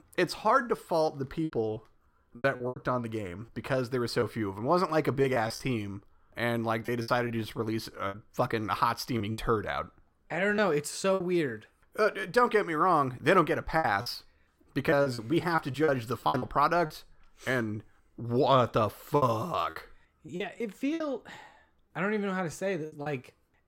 it's hard to fault the people that worked on the game because there were so few of them it wasn't like a big ass team and like they decided to just release a fucking hot steaming turd out i don't know it's so weird uh, don't get me wrong they don't get a pass because we have to judge the final product and what the fuck yeah it feel i don't even know how to say that it. like